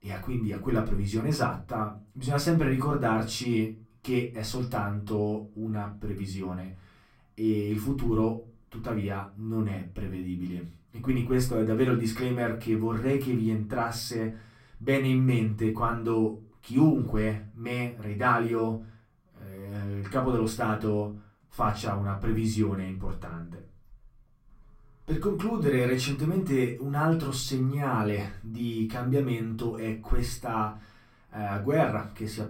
e a, quindi a quella previsione esatta, bisogna sempre ricordarci. Che è soltanto una previsione e il futuro tuttavia non è prevedibile e quindi questo è davvero il disclaimer che vorrei che vi entrasse bene in mente quando chiunque me, Dalio, eh, il capo dello Stato faccia una previsione importante. Per concludere, recentemente un altro segnale di cambiamento è questa guerra che si è